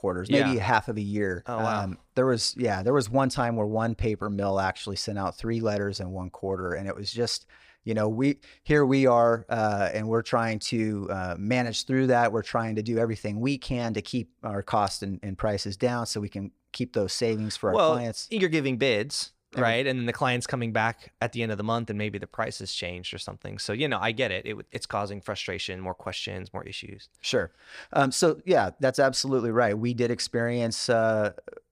maybe yeah. half of a year. Oh, wow. um, There was yeah, there was one time where one paper mill actually sent out three letters in one quarter, and it was just you know we here we are uh, and we're trying to uh, manage through that. We're trying to do everything we can to keep our costs and, and prices down, so we can keep those savings for well, our clients. You're giving bids. I mean, right, and then the client's coming back at the end of the month, and maybe the price has changed or something. So you know, I get it; it it's causing frustration, more questions, more issues. Sure. Um. So yeah, that's absolutely right. We did experience uh,